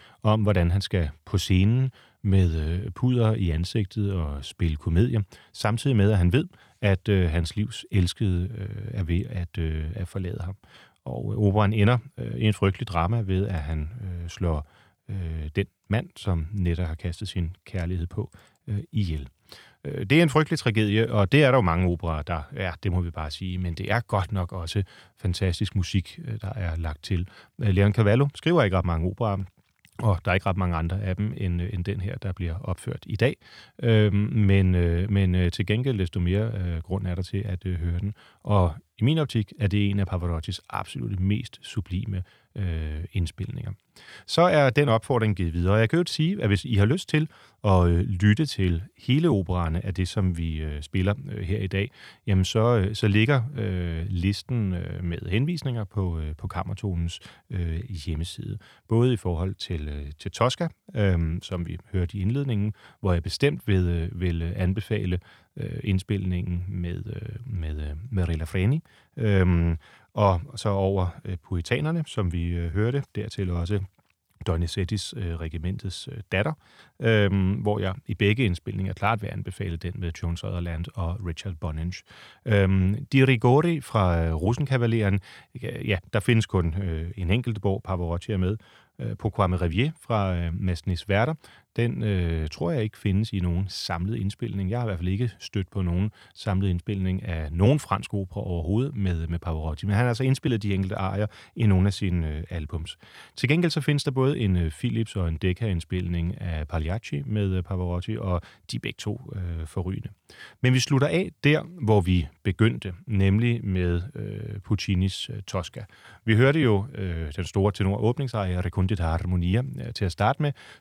om hvordan han skal på scenen med puder i ansigtet og spille komedie, samtidig med, at han ved, at hans livs elskede er ved at forlade ham. Og operen ender i en frygtelig drama ved, at han slår Øh, den mand, som netop har kastet sin kærlighed på i øh, ihjel. Øh, det er en frygtelig tragedie, og det er der jo mange operer, der er, ja, det må vi bare sige, men det er godt nok også fantastisk musik, der er lagt til. Øh, Leon Cavallo skriver ikke ret mange operer, og der er ikke ret mange andre af dem end, end den her, der bliver opført i dag. Øh, men øh, men øh, til gengæld, desto mere øh, grund er der til at øh, høre den. Og i min optik er det en af Pavarotti's absolut mest sublime indspilninger. Så er den opfordring givet videre, jeg kan jo sige, at hvis I har lyst til at lytte til hele opererne af det, som vi spiller her i dag, jamen så, så ligger øh, listen med henvisninger på på Kammertonens øh, hjemmeside, både i forhold til til Tosca, øh, som vi hørte i indledningen, hvor jeg bestemt vil, vil anbefale øh, indspilningen med Marilla med, med Freni. Øh, og så over øh, puritanerne som vi øh, hørte, dertil også Donizetti's øh, regimentets øh, datter, øhm, hvor jeg i begge indspilninger klart vil anbefale den med Jones Sutherland og Richard Bonnage. Øhm, Dirigori fra øh, Rosenkavaleren, ja, ja, der findes kun øh, en enkelt bog, Pavarotti er med, øh, Pocoame rivier fra øh, Madsenis Værder den øh, tror jeg ikke findes i nogen samlet indspilning. Jeg har i hvert fald ikke stødt på nogen samlet indspilning af nogen fransk opera overhovedet med, med Pavarotti, men han har altså indspillet de enkelte arier i nogle af sine øh, albums. Til gengæld så findes der både en ø, Philips og en Decca indspilning af Pagliacci med øh, Pavarotti, og de begge to øh, forryne. Men vi slutter af der, hvor vi begyndte, nemlig med øh, Puccini's øh, Tosca. Vi hørte jo øh, den store tenoråbningsarie Reconte harmonier øh, til at starte med,